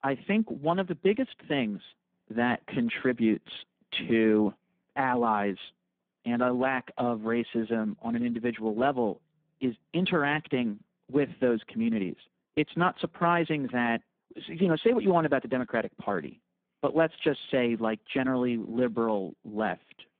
i think one of the biggest things that contributes to allies and a lack of racism on an individual level is interacting with those communities. It's not surprising that, you know, say what you want about the Democratic Party, but let's just say, like, generally liberal left,